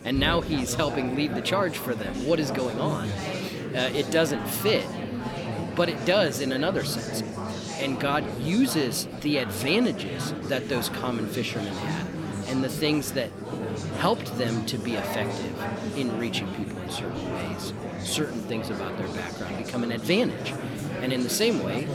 and now he's helping lead the charge for them." What is going on? Uh, It doesn't fit, but it does in another sense. And God uses the advantages that those common fishermen had, and the things that helped them to be effective in reaching people in certain ways certain things about their background become an advantage and in the same way